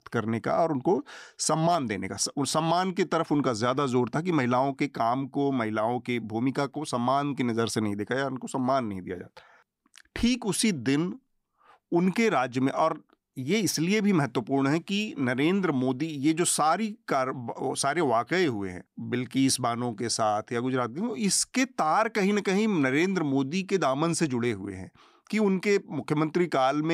करने का और उनको सम्मान देने का सम्मान के तरफ उनका ज़्यादा जोर था कि महिलाओं के काम को महिलाओं की भूमिका को सम्मान की नज़र से नहीं देखा या उनको सम्मान नहीं दिया जाता ठीक उसी दिन उनके राज्य में और ये इसलिए भी महत्वपूर्ण है कि नरेंद्र मोदी ये जो सारी कार सारे वाकये हुए हैं बिल्कि इस बानों के साथ या गुजरात इसके तार कहीं ना कहीं नरेंद्र मोदी के दामन से जुड़े हुए हैं कि उनके मुख्यमंत्री काल